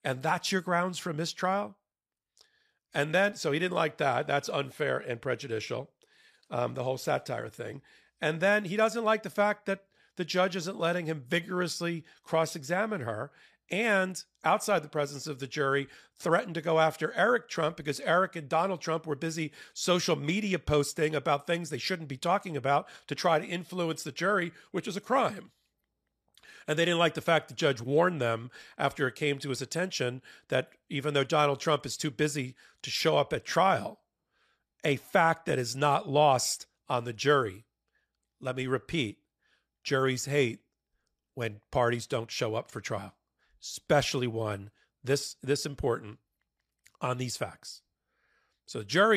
and that's your grounds for mistrial. And then, so he didn't like that. That's unfair and prejudicial, um, the whole satire thing. And then he doesn't like the fact that the judge isn't letting him vigorously cross-examine her and outside the presence of the jury threatened to go after eric trump because eric and donald trump were busy social media posting about things they shouldn't be talking about to try to influence the jury which is a crime and they didn't like the fact the judge warned them after it came to his attention that even though donald trump is too busy to show up at trial a fact that is not lost on the jury let me repeat Juries hate when parties don't show up for trial, especially one this this important on these facts. So the jury